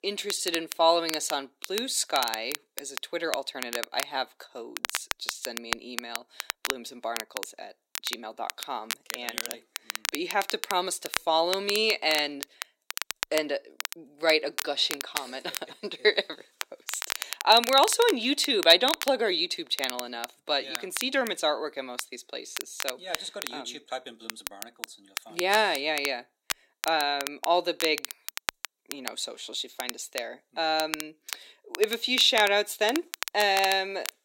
interested in following us on blue sky as a twitter alternative i have codes just send me an email blooms and barnacles at gmail.com yeah, and you really? uh, mm. but you have to promise to follow me and and uh, write a gushing comment under every post um, we're also on youtube i don't plug our youtube channel enough but yeah. you can see dermot's artwork in most of these places so yeah just go to youtube um, type in blooms and barnacles and you'll find yeah yeah yeah um all the big, you know, socials you find us there. Yeah. Um we have a few shout outs then. Um